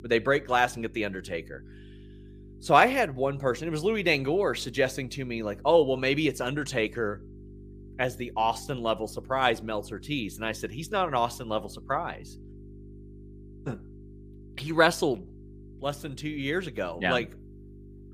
would they break glass and get The Undertaker? so i had one person it was louis dangore suggesting to me like oh well maybe it's undertaker as the austin level surprise melts or tease and i said he's not an austin level surprise he wrestled less than two years ago yeah.